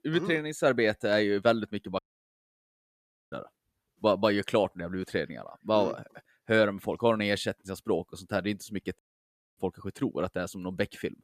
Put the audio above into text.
utredningsarbete är ju väldigt mycket bara vidare. Ja. Bara, bara gör klart när det blir utredningarna. Bara, mm. Hör om folk, har de en ersättning något språk och sånt där? Det är inte så mycket att folk kanske tror att det är som någon Beck-film.